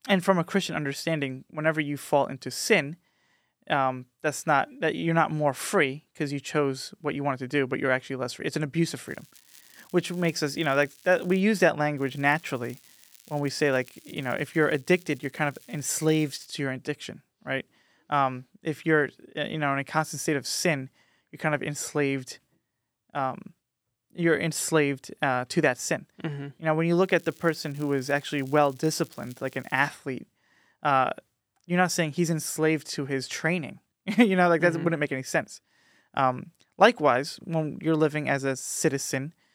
Uh, and from a Christian understanding, whenever you fall into sin, um, that's not that you're not more free because you chose what you wanted to do, but you're actually less free. It's an abuse of freedom, which makes us, you know, like that. We use that language naturally when we say like, you know, if you're addicted, you're kind of enslaved to your addiction, right? Um, if you're you know, in a constant state of sin, you're kind of enslaved. Um, you're enslaved uh, to that sin. Mm-hmm. you know, when you look at the person who is actually well disciplined, like an athlete, uh, you're not saying he's enslaved to his training. you know, like that mm-hmm. wouldn't make any sense. Um, likewise, when you're living as a citizen